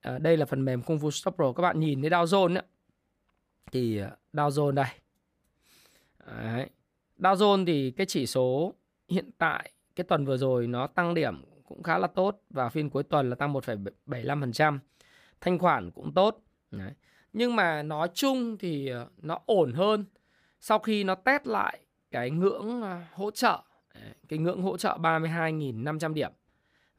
đây là phần mềm công Vu Stop Pro. Các bạn nhìn thấy Dow Jones. Nữa. Thì Dow Jones đây. Đấy. Dow Jones thì cái chỉ số hiện tại cái tuần vừa rồi nó tăng điểm cũng khá là tốt Và phiên cuối tuần là tăng 1,75% Thanh khoản cũng tốt Nhưng mà nói chung Thì nó ổn hơn Sau khi nó test lại Cái ngưỡng hỗ trợ Cái ngưỡng hỗ trợ 32.500 điểm